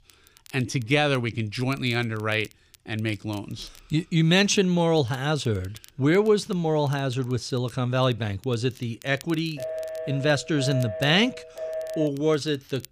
And together we can jointly underwrite and make loans. You, you mentioned moral hazard. Where was the moral hazard with Silicon Valley Bank? Was it the equity investors in the bank, or was it the